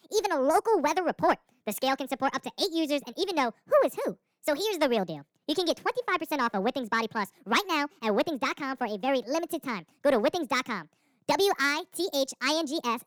even a local weather report. The scale can support up to eight users and even know who is who. So here's the real deal you can get 25% off of Withings Body Plus right now at withings.com for a very limited time. Go to withings.com. W-i-t-h I N G S